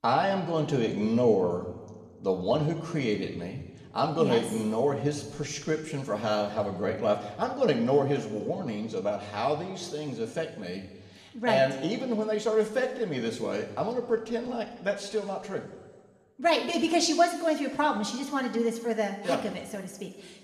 I am going to ignore the one who created me. I'm going yes. to ignore his prescription for how to have a great life. I'm going to ignore his warnings about how these things affect me. Right. And even when they start affecting me this way, I'm going to pretend like that's still not true. Right, because she wasn't going through a problem; she just wanted to do this for the heck of it, so to speak.